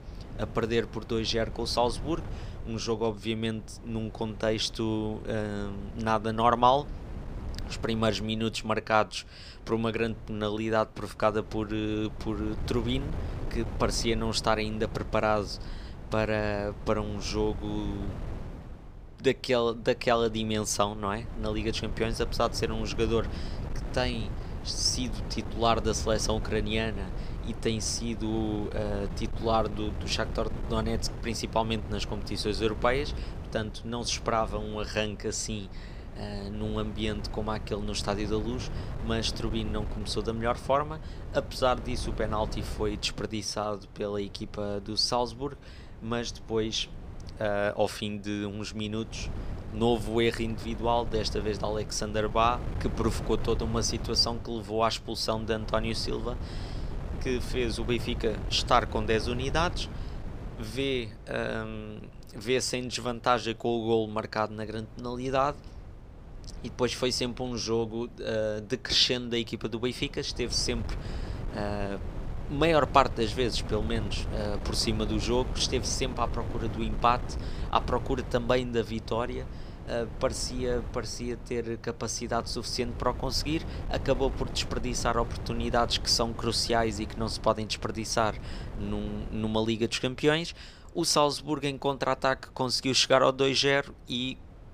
a perder por 2-0 com o Salzburg, um jogo obviamente num contexto uh, nada normal, os primeiros minutos marcados por uma grande penalidade provocada por, uh, por Turbine, que parecia não estar ainda preparado para, para um jogo daquela, daquela dimensão, não é? Na Liga dos Campeões, apesar de ser um jogador que tem sido titular da seleção ucraniana e tem sido uh, titular do, do Shakhtar Donetsk, principalmente nas competições europeias, portanto, não se esperava um arranque assim. Uh, num ambiente como aquele no Estádio da Luz, mas Trubino não começou da melhor forma. Apesar disso, o penalti foi desperdiçado pela equipa do Salzburg, mas depois, uh, ao fim de uns minutos, novo erro individual, desta vez de Alexander Ba, que provocou toda uma situação que levou à expulsão de António Silva, que fez o Benfica estar com 10 unidades, vê um, sem desvantagem com o gol marcado na grande penalidade, e depois foi sempre um jogo uh, de crescendo da equipa do Benfica. Esteve sempre, uh, maior parte das vezes, pelo menos, uh, por cima do jogo. Esteve sempre à procura do empate, à procura também da vitória. Uh, parecia, parecia ter capacidade suficiente para o conseguir. Acabou por desperdiçar oportunidades que são cruciais e que não se podem desperdiçar num, numa Liga dos Campeões. O Salzburgo, em contra-ataque, conseguiu chegar ao 2-0 e.